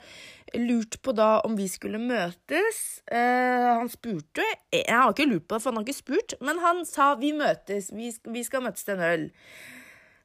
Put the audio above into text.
lurt på da om vi skulle møtes. Uh, han spurte Jeg har ikke lurt på det, for han har ikke spurt, men han sa vi møtes, vi, vi skal møtes til en øl.